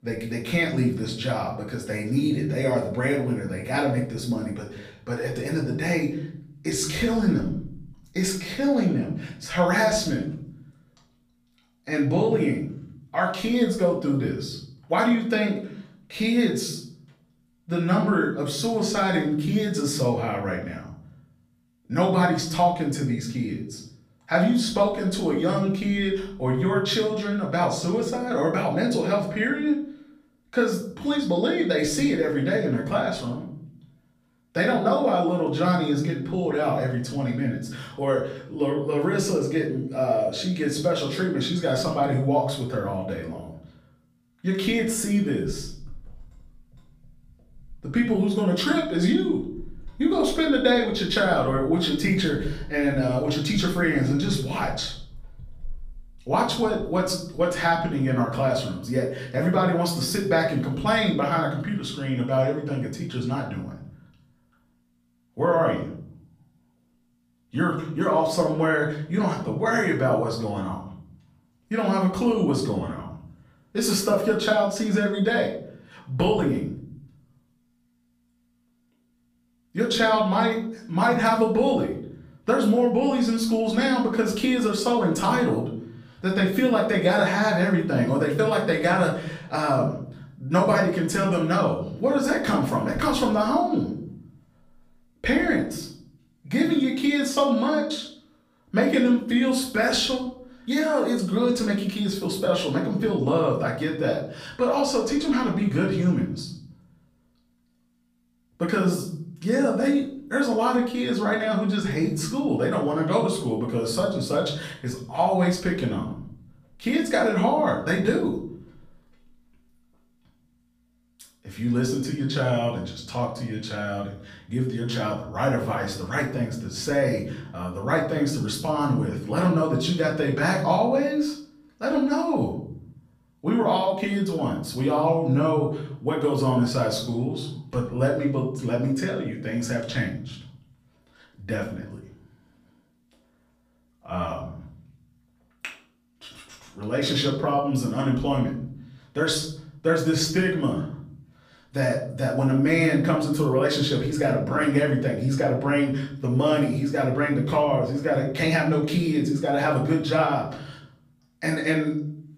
They they can't leave this job because they need it. They are the breadwinner. They got to make this money, but but at the end of the day, it's killing them. It's killing them. It's harassment and bullying. Our kids go through this. Why do you think kids the number of suicide in kids is so high right now? Nobody's talking to these kids. Have you spoken to a young kid or your children about suicide or about mental health, period? Because please believe they see it every day in their classroom. They don't know why little Johnny is getting pulled out every 20 minutes or La- Larissa is getting, uh, she gets special treatment. She's got somebody who walks with her all day long. Your kids see this. The people who's gonna trip is you. You go spend the day with your child, or with your teacher, and uh, with your teacher friends, and just watch. Watch what, what's what's happening in our classrooms. Yet everybody wants to sit back and complain behind a computer screen about everything a teacher's not doing. Where are you? You're you're off somewhere. You don't have to worry about what's going on. You don't have a clue what's going on. This is stuff your child sees every day, bullying. Your child might might have a bully. There's more bullies in schools now because kids are so entitled that they feel like they gotta have everything, or they feel like they gotta. Um, nobody can tell them no. Where does that come from? That comes from the home. Parents giving your kids so much, making them feel special. Yeah, it's good to make your kids feel special, make them feel loved. I get that, but also teach them how to be good humans because. Yeah, they there's a lot of kids right now who just hate school. They don't want to go to school because such and such is always picking on them. Kids got it hard. They do. If you listen to your child and just talk to your child and give your child the right advice, the right things to say, uh, the right things to respond with, let them know that you got their back always. Let them know. We were all kids once. We all know what goes on inside schools. But let me, but let me tell you, things have changed, definitely. Um, relationship problems and unemployment. There's, there's this stigma that that when a man comes into a relationship, he's got to bring everything. He's got to bring the money. He's got to bring the cars. He's got to can't have no kids. He's got to have a good job. And and